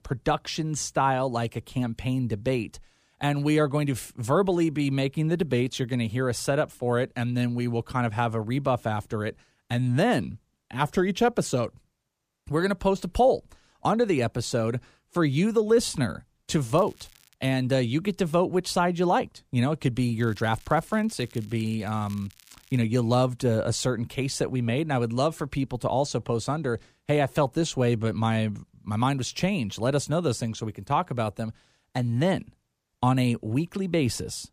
production style, like a campaign debate and we are going to f- verbally be making the debates you're going to hear a setup for it and then we will kind of have a rebuff after it and then after each episode we're going to post a poll under the episode for you the listener to vote and uh, you get to vote which side you liked you know it could be your draft preference it could be um, you know you loved a-, a certain case that we made and i would love for people to also post under hey i felt this way but my my mind was changed let us know those things so we can talk about them and then on a weekly basis,